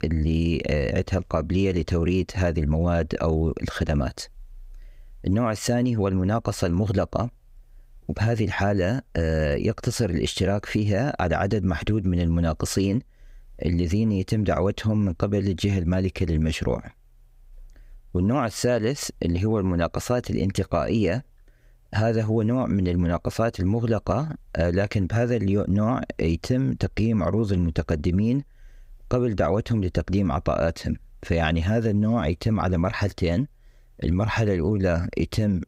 اللي عندها القابليه لتوريد هذه المواد او الخدمات النوع الثاني هو المناقصة المغلقه وبهذه الحالة يقتصر الاشتراك فيها على عدد محدود من المناقصين الذين يتم دعوتهم من قبل الجهة المالكة للمشروع والنوع الثالث اللي هو المناقصات الانتقائية هذا هو نوع من المناقصات المغلقة لكن بهذا النوع يتم تقييم عروض المتقدمين قبل دعوتهم لتقديم عطاءاتهم فيعني هذا النوع يتم على مرحلتين المرحلة الأولى يتم